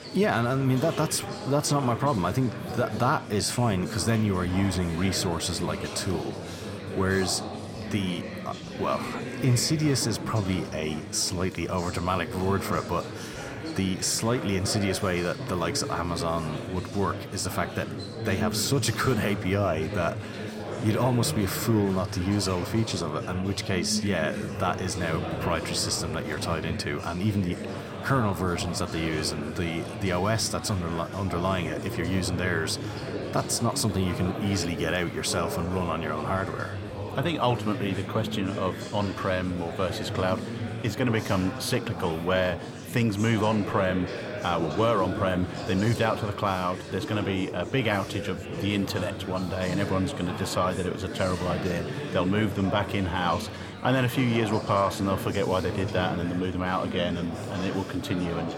Yeah, and, and I mean that—that's that's not my problem. I think that that is fine because then you are using resources like a tool. Whereas the uh, well, insidious is probably a slightly over-dramatic word for it, but the slightly insidious way that the likes of Amazon would work is the fact that they have such a good API that. You'd almost be a fool not to use all the features of it, in which case, yeah, that is now a proprietary system that you're tied into. And even the kernel versions that they use and the, the OS that's underly- underlying it, if you're using theirs, that's not something you can easily get out yourself and run on your own hardware. I think ultimately the question of on prem or versus cloud. It's going to become cyclical where things move on prem, uh, well, were on prem. They moved out to the cloud. There's going to be a big outage of the internet one day and everyone's going to decide that it was a terrible idea. They'll move them back in house and then a few years will pass and they'll forget why they did that. And then they'll move them out again and, and it will continue and